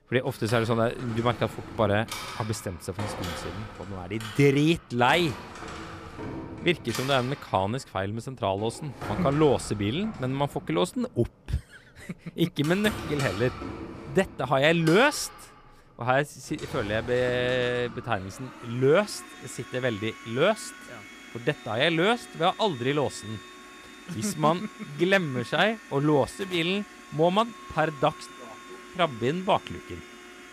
Fordi Ofte så er det sånn at du merker at folk bare har bestemt seg for en stund siden, for at nå er de dritlei. Virker som det er en mekanisk feil med sentrallåsen. Man kan låse bilen, men man får ikke låst den opp. ikke med nøkkel heller. 'Dette har jeg løst', og her føler jeg be betegnelsen 'løst' sitter veldig løst. Ja. For dette har jeg løst ved aldri å låse den. Hvis man glemmer seg og låser bilen, må man per dags dato krabbe inn bakluken.